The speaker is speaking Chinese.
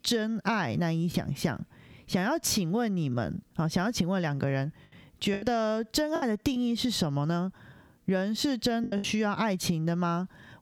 真爱难以想象。想要请问你们啊，想要请问两个人，觉得真爱的定义是什么呢？人是真的需要爱情的吗